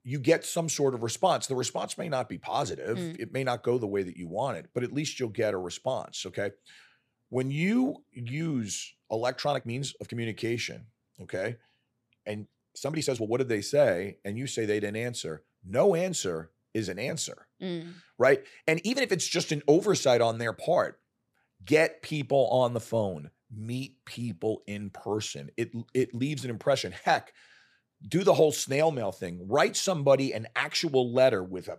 you get some sort of response. The response may not be positive, mm. it may not go the way that you want it, but at least you'll get a response. Okay. When you use electronic means of communication, okay, and somebody says well what did they say and you say they didn't answer no answer is an answer mm. right and even if it's just an oversight on their part get people on the phone meet people in person it, it leaves an impression heck do the whole snail mail thing write somebody an actual letter with a